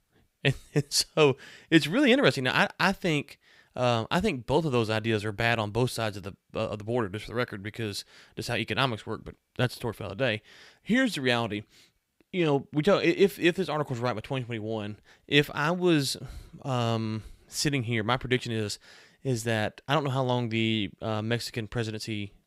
And, and so, it's really interesting. Now, I, I think, uh, I think both of those ideas are bad on both sides of the uh, of the border, just for the record, because that's how economics work. But that's the story for the other day. Here's the reality. You know, we tell if if this article is right by twenty twenty one. If I was um sitting here, my prediction is is that I don't know how long the uh Mexican presidency